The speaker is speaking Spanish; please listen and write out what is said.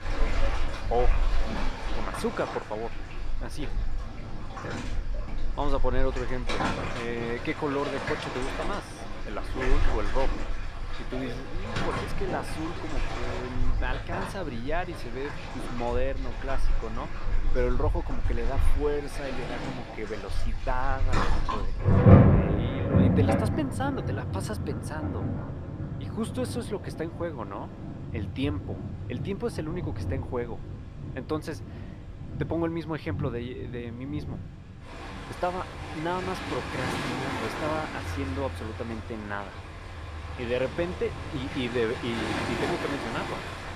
O oh, con azúcar, por favor. Así. Vamos a poner otro ejemplo. Eh, ¿Qué color de coche te gusta más? ¿El azul o el rojo? Y tú dices, híjole, es que el azul como que alcanza a brillar y se ve pues, moderno, clásico, ¿no? Pero el rojo como que le da fuerza y le da como que velocidad al momento de, de irlo. Y te la estás pensando, te la pasas pensando. Y justo eso es lo que está en juego, ¿no? El tiempo. El tiempo es el único que está en juego. Entonces, te pongo el mismo ejemplo de, de mí mismo. Estaba nada más procrastinando, estaba haciendo absolutamente nada. Y de repente, y, y, de, y, y tengo que mencionarlo,